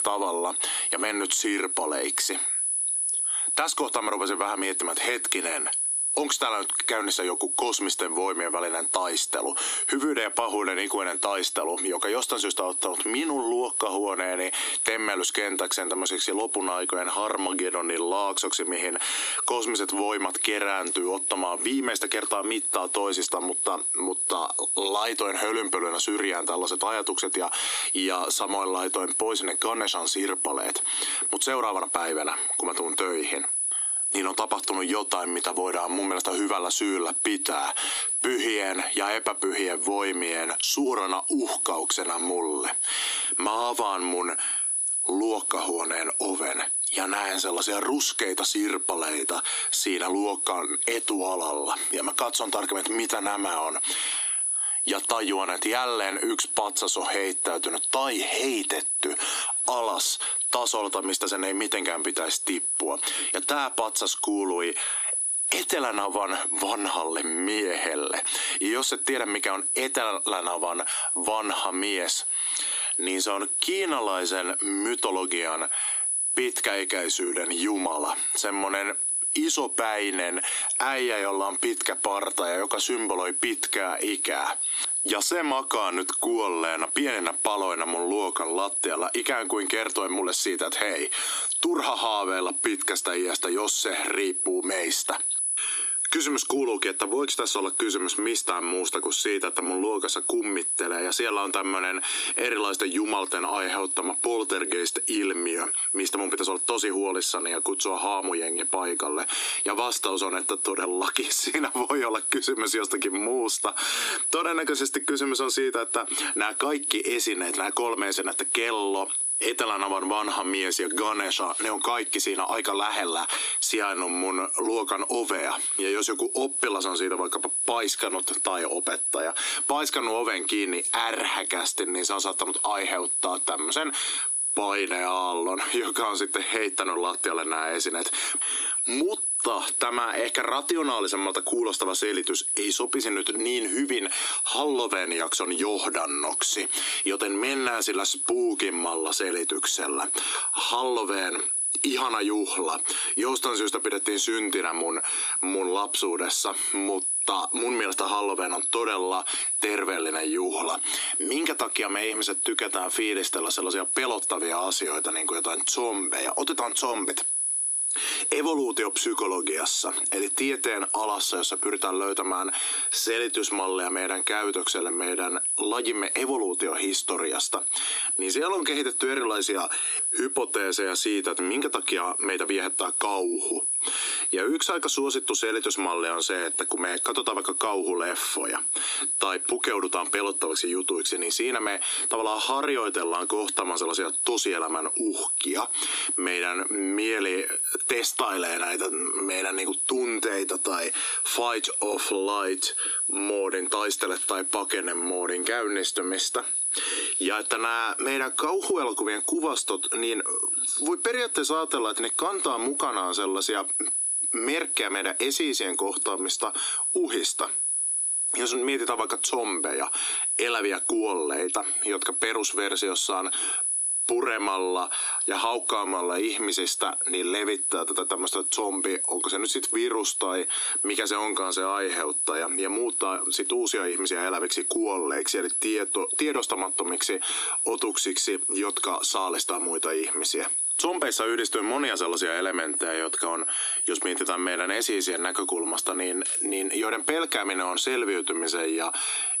tavalla ja mennyt sirpaleiksi. Tässä kohtaa mä rupesin vähän miettimään, että hetkinen. Onko täällä nyt käynnissä joku kosmisten voimien välinen taistelu? Hyvyyden ja pahuuden ikuinen taistelu, joka jostain syystä on ottanut minun luokkahuoneeni temmelyskentäksen tämmöiseksi lopun aikojen harmagedonin laaksoksi, mihin kosmiset voimat kerääntyy ottamaan viimeistä kertaa mittaa toisista, mutta, mutta laitoin hölynpölynä syrjään tällaiset ajatukset ja, ja samoin laitoin pois ne Ganeshan sirpaleet. Mutta seuraavana päivänä, kun mä tuun töihin, niin on tapahtunut jotain, mitä voidaan mun mielestä hyvällä syyllä pitää. Pyhien ja epäpyhien voimien suorana uhkauksena mulle. Mä avaan mun Luokkahuoneen oven ja näen sellaisia ruskeita sirpaleita siinä luokan etualalla. Ja mä katson tarkemmin, että mitä nämä on. Ja tajuan, että jälleen yksi patsas on heittäytynyt tai heitetty alas tasolta, mistä sen ei mitenkään pitäisi tippua. Ja tämä patsas kuului Etelänavan vanhalle miehelle. Ja jos et tiedä, mikä on Etelänavan vanha mies, niin se on kiinalaisen mytologian pitkäikäisyyden jumala. Semmoinen isopäinen äijä, jolla on pitkä parta ja joka symboloi pitkää ikää. Ja se makaa nyt kuolleena pieninä paloina mun luokan lattialla ikään kuin kertoi mulle siitä, että hei, turha haaveilla pitkästä iästä, jos se riippuu meistä. Kysymys kuuluukin, että voiko tässä olla kysymys mistään muusta kuin siitä, että mun luokassa kummittelee ja siellä on tämmönen erilaisten jumalten aiheuttama poltergeist-ilmiö, mistä mun pitäisi olla tosi huolissani ja kutsua haamujengi paikalle. Ja vastaus on, että todellakin siinä voi olla kysymys jostakin muusta. Todennäköisesti kysymys on siitä, että nämä kaikki esineet, nämä kolme esineet, että kello. Etelänavan vanha mies ja Ganesha, ne on kaikki siinä aika lähellä sijainnut mun luokan ovea. Ja jos joku oppilas on siitä vaikkapa paiskanut tai opettaja, paiskanut oven kiinni ärhäkästi, niin se on saattanut aiheuttaa tämmöisen paineaallon, joka on sitten heittänyt lattialle nämä esineet. Mutta tämä ehkä rationaalisemmalta kuulostava selitys ei sopisi nyt niin hyvin Halloween-jakson johdannoksi. Joten mennään sillä spookimmalla selityksellä. Halloween, ihana juhla. Jostain syystä pidettiin syntinä mun, mun lapsuudessa, mutta mun mielestä Halloween on todella terveellinen juhla. Minkä takia me ihmiset tykätään fiilistellä sellaisia pelottavia asioita, niin kuin jotain zombeja. Otetaan zombit evoluutiopsykologiassa, eli tieteen alassa, jossa pyritään löytämään selitysmalleja meidän käytökselle, meidän lajimme evoluutiohistoriasta, niin siellä on kehitetty erilaisia hypoteeseja siitä, että minkä takia meitä viehättää kauhu. Ja yksi aika suosittu selitysmalli on se, että kun me katsotaan vaikka kauhuleffoja tai pukeudutaan pelottavaksi jutuiksi, niin siinä me tavallaan harjoitellaan kohtaamaan sellaisia tosielämän uhkia. Meidän mieli Testailee näitä meidän niin kuin, tunteita tai Fight of Light-moodin taistele- tai pakenemuodin käynnistymistä. Ja että nämä meidän kauhuelokuvien kuvastot, niin voi periaatteessa ajatella, että ne kantaa mukanaan sellaisia merkkejä meidän esiisien kohtaamista uhista. Jos mietitään vaikka zombeja eläviä kuolleita, jotka perusversiossaan puremalla ja haukkaamalla ihmisistä, niin levittää tätä tämmöistä zombi, onko se nyt sitten virus tai mikä se onkaan se aiheuttaja, ja muuttaa sitten uusia ihmisiä eläviksi kuolleiksi, eli tieto, tiedostamattomiksi otuksiksi, jotka saalistaa muita ihmisiä. Zombeissa yhdistyy monia sellaisia elementtejä, jotka on, jos mietitään meidän esiisien näkökulmasta, niin, niin joiden pelkääminen on selviytymisen ja,